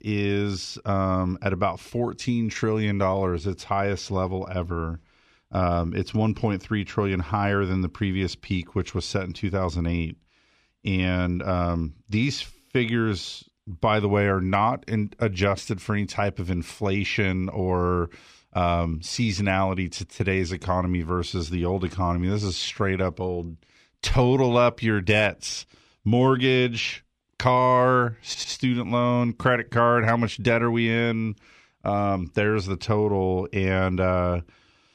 is um, at about $14 trillion its highest level ever um, it's 1.3 trillion higher than the previous peak which was set in 2008 and um, these figures by the way are not in- adjusted for any type of inflation or um, seasonality to today's economy versus the old economy. This is straight up old. Total up your debts: mortgage, car, student loan, credit card. How much debt are we in? Um, there's the total, and